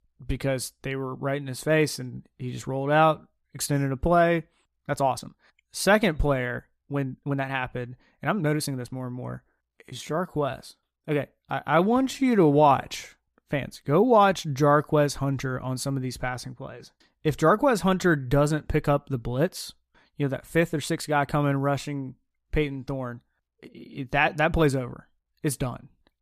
because they were right in his face and he just rolled out, extended a play that's awesome. Second player, when when that happened, and I'm noticing this more and more, is Jarquez. Okay, I, I want you to watch fans. Go watch Jarquez Hunter on some of these passing plays. If Jarquez Hunter doesn't pick up the blitz, you know that fifth or sixth guy coming rushing, Peyton Thorn, that that plays over. It's done.